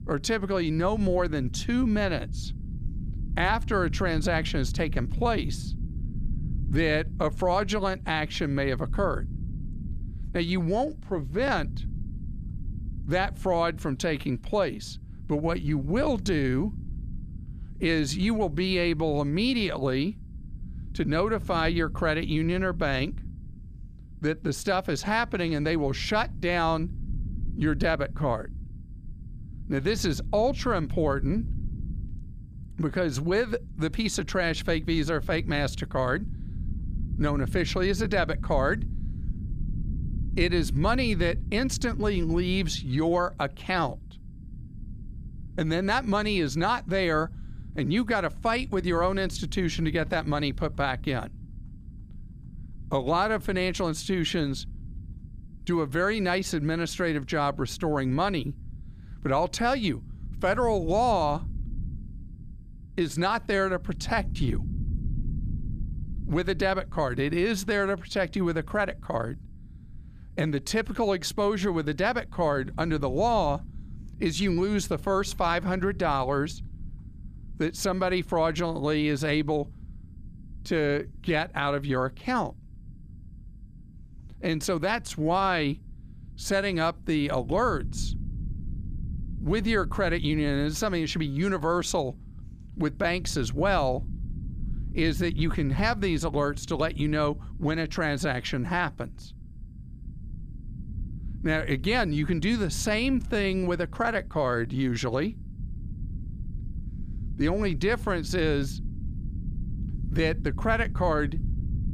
or typically no more than two minutes. After a transaction has taken place, that a fraudulent action may have occurred. Now, you won't prevent that fraud from taking place, but what you will do is you will be able immediately to notify your credit union or bank that the stuff is happening and they will shut down your debit card. Now, this is ultra important. Because, with the piece of trash, fake Visa or fake MasterCard, known officially as a debit card, it is money that instantly leaves your account. And then that money is not there, and you've got to fight with your own institution to get that money put back in. A lot of financial institutions do a very nice administrative job restoring money, but I'll tell you, federal law. Is not there to protect you with a debit card. It is there to protect you with a credit card. And the typical exposure with a debit card under the law is you lose the first $500 that somebody fraudulently is able to get out of your account. And so that's why setting up the alerts with your credit union is something that should be universal. With banks as well, is that you can have these alerts to let you know when a transaction happens. Now, again, you can do the same thing with a credit card usually. The only difference is that the credit card,